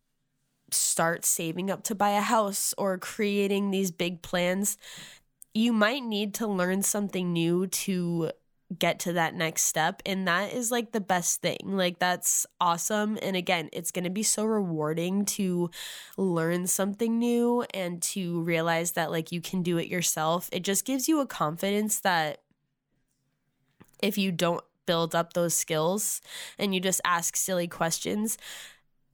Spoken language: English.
start saving up to buy a house or creating these big plans you might need to learn something new to Get to that next step, and that is like the best thing. Like that's awesome, and again, it's gonna be so rewarding to learn something new and to realize that like you can do it yourself. It just gives you a confidence that if you don't build up those skills and you just ask silly questions,